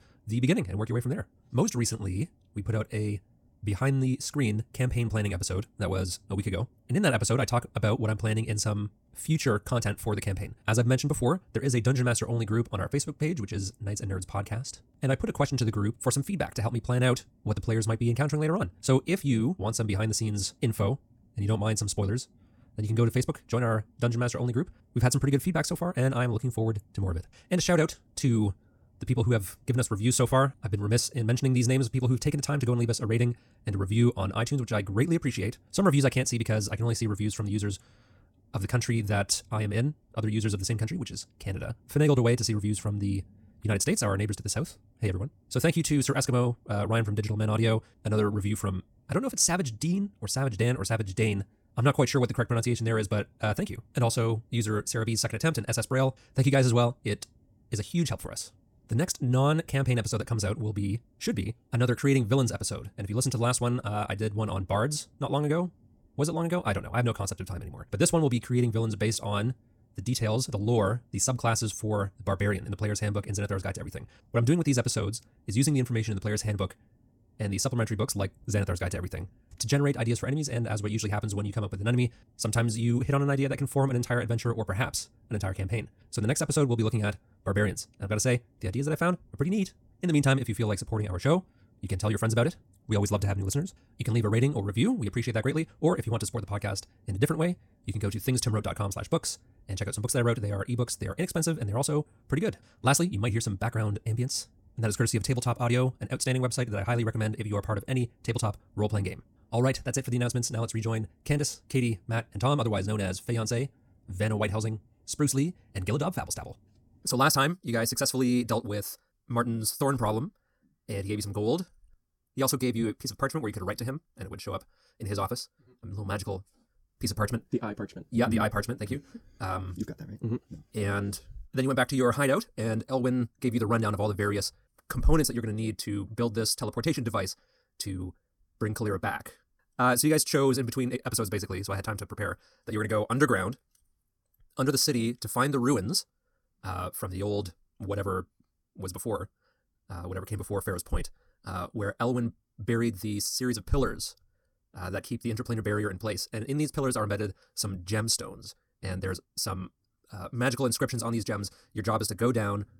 The beginning and work your way from there. Most recently, we put out a behind the screen campaign planning episode that was a week ago. And in that episode, I talk about what I'm planning in some future content for the campaign. As I've mentioned before, there is a Dungeon Master only group on our Facebook page, which is Knights and Nerds Podcast. And I put a question to the group for some feedback to help me plan out. What the players might be encountering later on. So, if you want some behind the scenes info and you don't mind some spoilers, then you can go to Facebook, join our Dungeon Master only group. We've had some pretty good feedback so far, and I'm looking forward to more of it. And a shout out to the people who have given us reviews so far. I've been remiss in mentioning these names of people who've taken the time to go and leave us a rating and a review on iTunes, which I greatly appreciate. Some reviews I can't see because I can only see reviews from the users of the country that I am in, other users of the same country, which is Canada. Finagled away to see reviews from the United States, our neighbors to the south. Hey everyone. So thank you to Sir Eskimo, uh, Ryan from Digital Men Audio. Another review from, I don't know if it's Savage Dean or Savage Dan or Savage Dane. I'm not quite sure what the correct pronunciation there is, but. Uh, thank you. And also, user Sarah B's second attempt in SS Braille. Thank you guys as well. It is a huge help for us. The next non campaign episode that comes out will be, should be, another creating villains episode. And if you listen to the last one, uh, I did one on bards not long ago. Was it long ago? I don't know. I have no concept of time anymore. But this one will be creating villains based on the details, the lore the subclasses for barbarian in the player's handbook and Xanathar's guide to everything. What I'm doing with these episodes is using the information in the player's handbook and the supplementary books like Xanathar's guide to everything to generate ideas for enemies and as what usually happens when you come up with an enemy, sometimes you hit on an idea that can form an entire adventure or perhaps an entire campaign. So in the next episode we'll be looking at barbarians. And I've got to say, the ideas that I found are pretty neat. In the meantime if you feel like supporting our show, you can tell your friends about it. We always love to have new listeners. you can leave a rating or review. We appreciate that greatly or if you want to support the podcast in a different way, you can go to thingstimrote.com books and check out some books that I wrote. they are ebooks they are inexpensive and they're also pretty good. Lastly, you might hear some background ambience. And that is courtesy of Tabletop Audio, an outstanding website that I highly recommend if you are part of any tabletop role-playing game. All right, that's it for the announcements. Now let's rejoin Candice, Katie, Matt, and Tom, otherwise known as Fiance, Vanna Whitehousing, Spruce Lee, and Gilladob Fablestable. So last time you guys successfully dealt with Martin's Thorn problem, and he gave you some gold he also gave you a piece of parchment where you could write to him and it would show up in his office mm-hmm. a little magical piece of parchment the eye parchment yeah mm-hmm. the eye parchment thank mm-hmm. you um, you've got that right mm-hmm. yeah. and then you went back to your hideout and elwyn gave you the rundown of all the various components that you're going to need to build this teleportation device to bring kalira back uh, so, you guys chose in between eight episodes, basically, so I had time to prepare that you were going to go underground, under the city, to find the ruins uh, from the old whatever was before, uh, whatever came before Pharaoh's Point, uh, where Elwyn buried the series of pillars uh, that keep the interplanar barrier in place. And in these pillars are embedded. Some gemstones, and there's some uh, magical inscriptions on these gems. Your job is to go down,